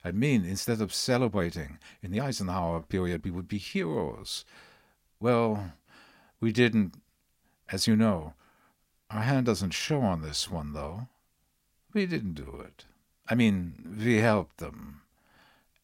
I mean, instead of celebrating, in the Eisenhower period, we would be heroes. Well,. We didn't, as you know. Our hand doesn't show on this one, though. We didn't do it. I mean, we helped them.